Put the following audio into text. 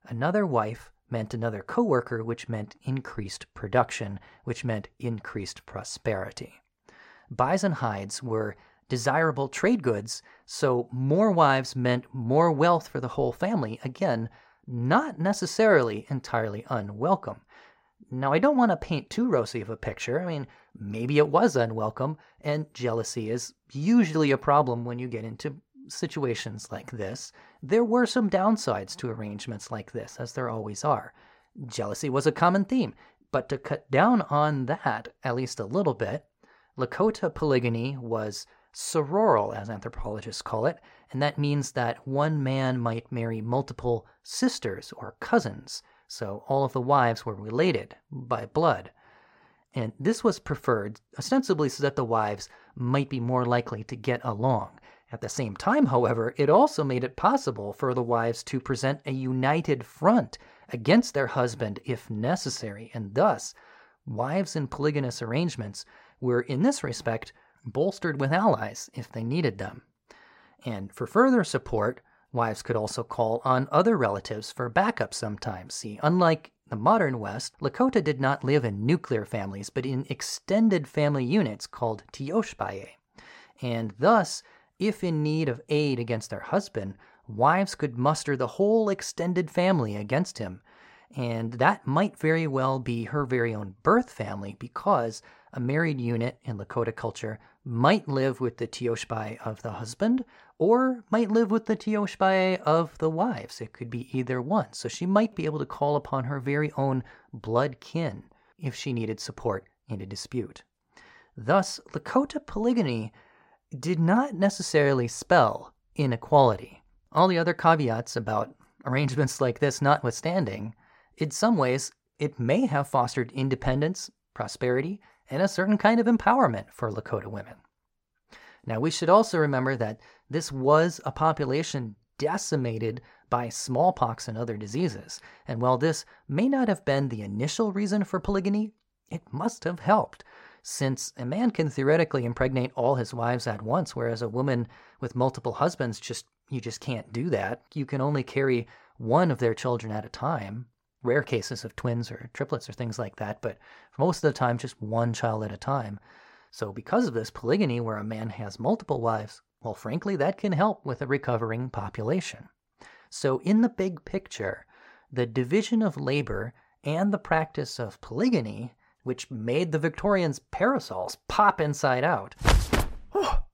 another wife. Meant another co worker, which meant increased production, which meant increased prosperity. Buys and hides were desirable trade goods, so more wives meant more wealth for the whole family. Again, not necessarily entirely unwelcome. Now, I don't want to paint too rosy of a picture. I mean, maybe it was unwelcome, and jealousy is usually a problem when you get into situations like this. There were some downsides to arrangements like this, as there always are. Jealousy was a common theme, but to cut down on that at least a little bit, Lakota polygamy was sororal, as anthropologists call it, and that means that one man might marry multiple sisters or cousins, so all of the wives were related by blood. And this was preferred ostensibly so that the wives might be more likely to get along. At the same time, however, it also made it possible for the wives to present a united front against their husband if necessary, and thus, wives in polygamous arrangements were, in this respect, bolstered with allies if they needed them. And for further support, wives could also call on other relatives for backup sometimes. See, unlike the modern West, Lakota did not live in nuclear families, but in extended family units called teoshpaye, and thus, if in need of aid against their husband, wives could muster the whole extended family against him. And that might very well be her very own birth family because a married unit in Lakota culture might live with the Teoshpai of the husband or might live with the Teoshpai of the wives. It could be either one. So she might be able to call upon her very own blood kin if she needed support in a dispute. Thus, Lakota polygamy. Did not necessarily spell inequality. All the other caveats about arrangements like this notwithstanding, in some ways it may have fostered independence, prosperity, and a certain kind of empowerment for Lakota women. Now we should also remember that this was a population decimated by smallpox and other diseases, and while this may not have been the initial reason for polygamy, it must have helped since a man can theoretically impregnate all his wives at once whereas a woman with multiple husbands just you just can't do that you can only carry one of their children at a time rare cases of twins or triplets or things like that but most of the time just one child at a time so because of this polygyny where a man has multiple wives well frankly that can help with a recovering population so in the big picture the division of labor and the practice of polygyny. Which made the Victorians' parasols pop inside out.